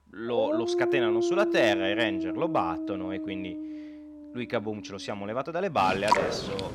lo, lo scatenano sulla terra i ranger lo battono e quindi lui Kaboom ce lo siamo levato dalle balle adesso